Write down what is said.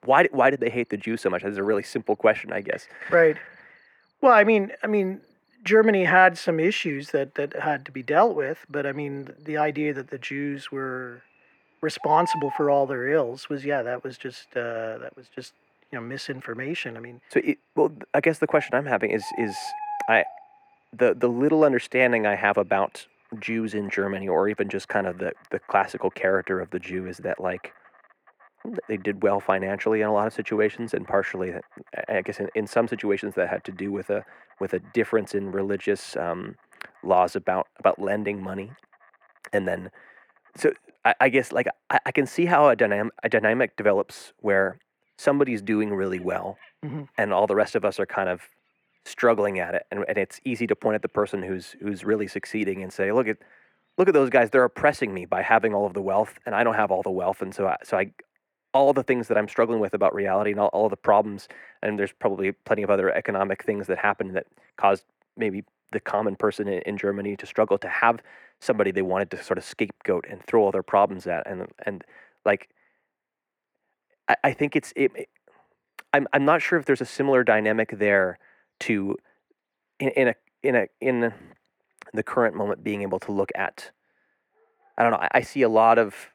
why? Why did they hate the Jews so much? That's a really simple question, I guess. Right. Well, I mean, I mean, Germany had some issues that, that had to be dealt with, but I mean, the idea that the Jews were responsible for all their ills was, yeah, that was just uh, that was just you know misinformation. I mean, so it, well, I guess the question I'm having is is I the the little understanding I have about jews in germany or even just kind of the the classical character of the jew is that like they did well financially in a lot of situations and partially i guess in, in some situations that had to do with a with a difference in religious um laws about about lending money and then so i, I guess like I, I can see how a, dynam- a dynamic develops where somebody's doing really well mm-hmm. and all the rest of us are kind of struggling at it and, and it's easy to point at the person who's who's really succeeding and say look at look at those guys they're oppressing me by having all of the wealth and i don't have all the wealth and so I, so i all the things that i'm struggling with about reality and all, all of the problems and there's probably plenty of other economic things that happened that caused maybe the common person in, in germany to struggle to have somebody they wanted to sort of scapegoat and throw all their problems at and and like i, I think it's it, it I'm, I'm not sure if there's a similar dynamic there to in, in a in a in the current moment being able to look at I don't know I, I see a lot of